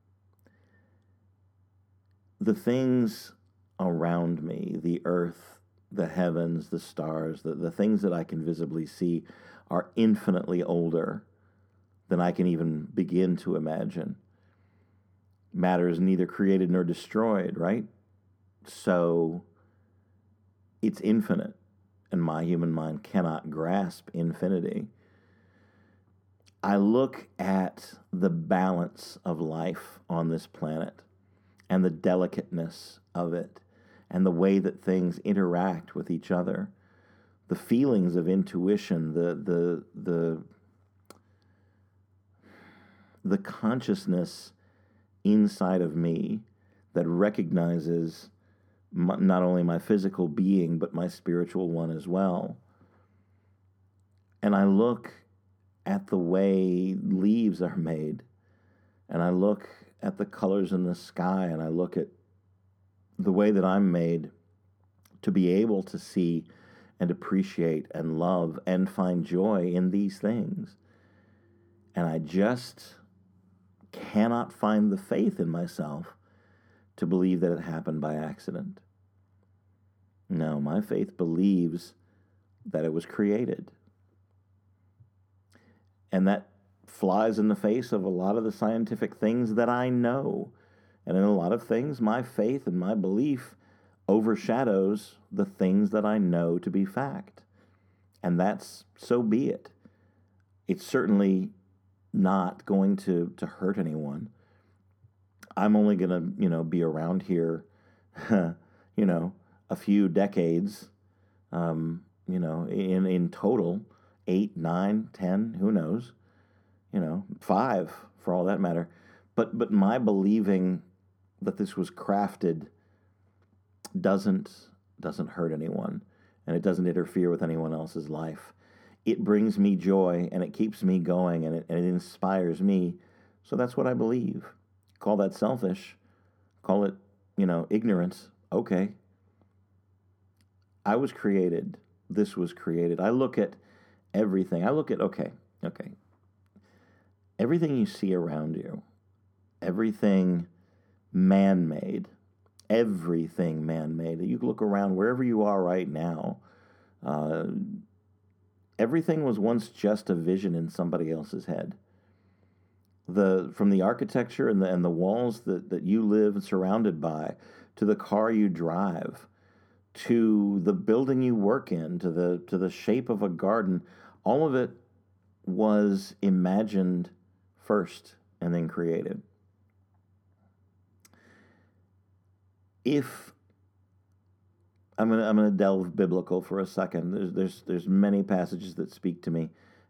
the things Around me, the earth, the heavens, the stars, the, the things that I can visibly see are infinitely older than I can even begin to imagine. Matter is neither created nor destroyed, right? So it's infinite, and my human mind cannot grasp infinity. I look at the balance of life on this planet and the delicateness of it. And the way that things interact with each other, the feelings of intuition, the, the the the consciousness inside of me that recognizes not only my physical being, but my spiritual one as well. And I look at the way leaves are made, and I look at the colors in the sky, and I look at the way that I'm made to be able to see and appreciate and love and find joy in these things. And I just cannot find the faith in myself to believe that it happened by accident. No, my faith believes that it was created. And that flies in the face of a lot of the scientific things that I know. And in a lot of things, my faith and my belief overshadows the things that I know to be fact, and that's so be it. It's certainly not going to to hurt anyone. I'm only gonna you know be around here, you know, a few decades, um, you know, in in total, eight, nine, ten, who knows, you know, five for all that matter. But but my believing. That this was crafted doesn't, doesn't hurt anyone and it doesn't interfere with anyone else's life. It brings me joy and it keeps me going and it, and it inspires me. So that's what I believe. Call that selfish. Call it, you know, ignorance. Okay. I was created. This was created. I look at everything. I look at, okay, okay. Everything you see around you, everything. Man made, everything man made. You look around wherever you are right now, uh, everything was once just a vision in somebody else's head. The, from the architecture and the, and the walls that, that you live surrounded by, to the car you drive, to the building you work in, to the, to the shape of a garden, all of it was imagined first and then created. if i'm going I'm to delve biblical for a second there's, there's, there's many passages that speak to me